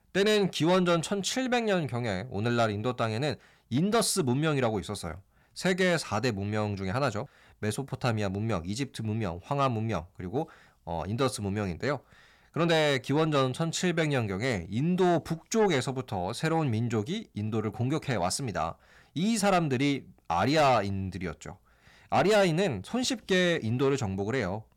때는 기원전 1700년경에 오늘날 인도 땅에는 인더스 문명이라고 있었어요. 세계 4대 문명 중에 하나죠. 메소포타미아 문명, 이집트 문명, 황하 문명, 그리고 어, 인더스 문명인데요. 그런데 기원전 1700년경에 인도 북쪽에서부터 새로운 민족이 인도를 공격해 왔습니다. 이 사람들이 아리아인들이었죠. 아리아인은 손쉽게 인도를 정복을 해요.